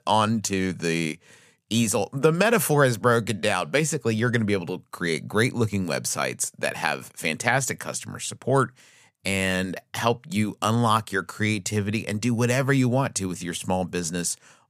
onto the easel. The metaphor is broken down. Basically, you're going to be able to create great looking websites that have fantastic customer support and help you unlock your creativity and do whatever you want to with your small business.